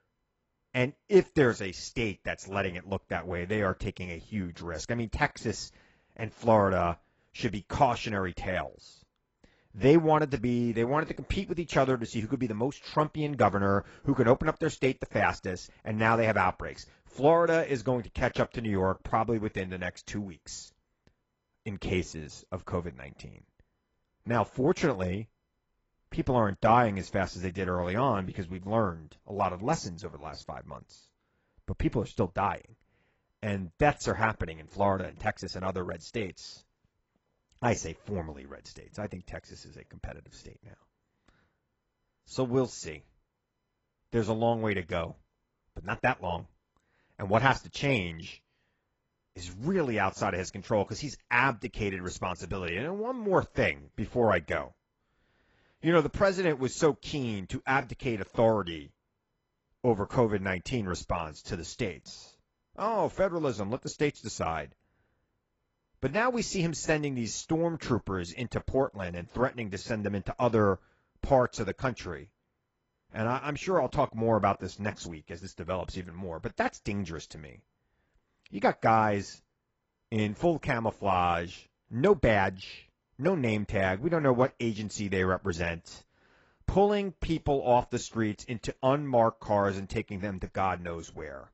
And if there's a state that's letting it look that way, they are taking a huge risk. I mean, Texas and Florida should be cautionary tales. They wanted to be, they wanted to compete with each other to see who could be the most Trumpian governor, who could open up their state the fastest, and now they have outbreaks. Florida is going to catch up to New York probably within the next two weeks in cases of COVID nineteen. Now, fortunately people aren't dying as fast as they did early on because we've learned a lot of lessons over the last 5 months but people are still dying and deaths are happening in Florida and Texas and other red states i say formerly red states i think Texas is a competitive state now so we'll see there's a long way to go but not that long and what has to change is really outside of his control because he's abdicated responsibility and one more thing before i go you know, the president was so keen to abdicate authority over covid-19 response to the states. oh, federalism, let the states decide. but now we see him sending these stormtroopers into portland and threatening to send them into other parts of the country. and I, i'm sure i'll talk more about this next week as this develops even more, but that's dangerous to me. you got guys in full camouflage, no badge. No name tag. We don't know what agency they represent. Pulling people off the streets into unmarked cars and taking them to God knows where.